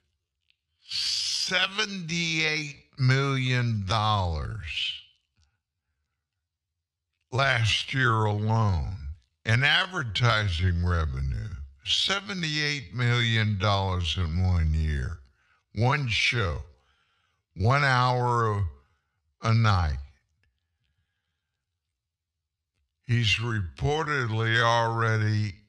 $78 million last year alone in advertising revenue. $78 million in one year, one show, one hour a night. He's reportedly already